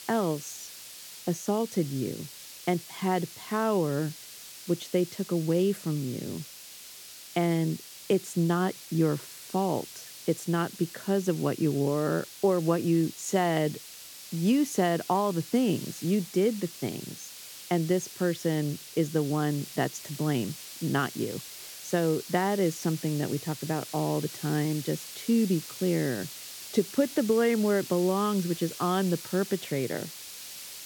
else assaulted you and had power, which they took away from you. And it's not your fault. It's not because of what you wore or what you said. You said all the things, you did the things and this person is the one that's to blame not you so that is something that we talk about all the time just to be clear to put the blame where it belongs which is on the perpetrator